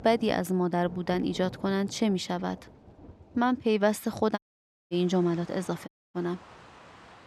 بدی از مادر بودن ایجاد کنند چه می شود؟ من پیوست خودم به این جملات اضافه کنم.